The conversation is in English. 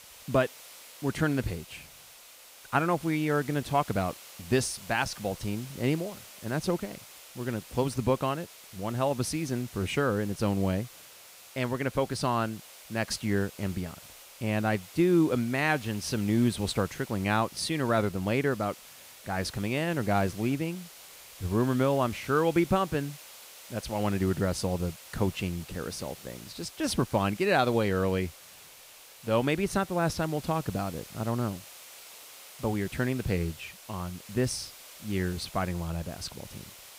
But we're turning the page. I don't know if we are going to talk about this basketball team anymore. And that's okay. We're going to close the book on it one hell of a season for sure in its own way. And we're going to focus on next year and beyond. And I do imagine some news will start trickling out sooner rather than later about. Guys coming in or guys leaving. The rumor mill I'm sure will be pumping. That's why I wanted to address all the coaching carousel things. Just just for fun. Get it out of the way early. Though maybe it's not the last time we'll talk about it. I don't know. But we are turning the page on this year's Fighting Line basketball team.